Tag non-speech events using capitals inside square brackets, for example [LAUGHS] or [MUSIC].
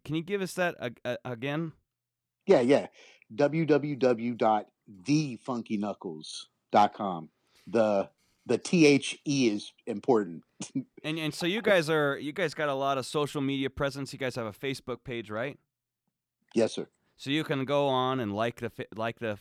can you give us that a, a, again? yeah, yeah. Www.thefunkynuckles.com. The the t-h-e is important. [LAUGHS] and, and so you guys are you guys got a lot of social media presence you guys have a facebook page right yes sir so you can go on and like the like the